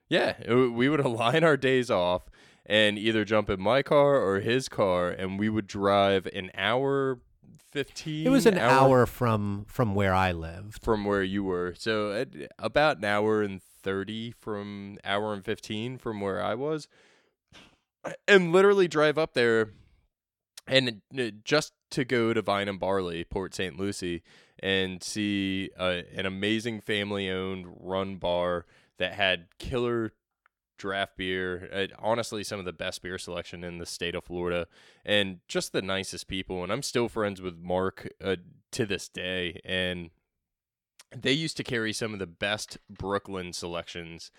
Yeah. It, we would align our days off and either jump in my car or his car. And we would drive an hour. Fifteen. It was an hour, hour from, from where I lived. from where you were. So at about an hour and thirty from hour and fifteen from where I was, and literally drive up there, and just to go to Vine and Barley, Port St. Lucie, and see uh, an amazing family owned run bar that had killer. Draft beer, honestly, some of the best beer selection in the state of Florida, and just the nicest people. And I'm still friends with Mark uh, to this day. And they used to carry some of the best Brooklyn selections.